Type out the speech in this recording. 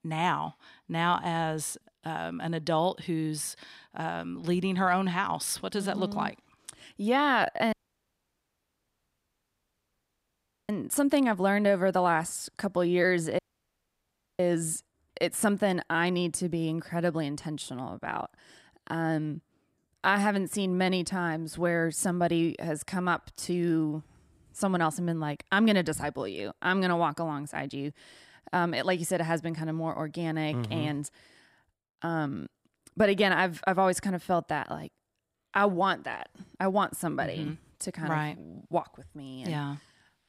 now? Now as um, an adult who's um, leading her own house. What does mm-hmm. that look like? Yeah, and something I've learned over the last couple of years is it's something I need to be incredibly intentional about. Um, I haven't seen many times where somebody has come up to someone else and been like, "I'm going to disciple you. I'm going to walk alongside you." Um, it, like you said, it has been kind of more organic. Mm-hmm. And um, but again, I've I've always kind of felt that like. I want that. I want somebody mm-hmm. to kind right. of walk with me and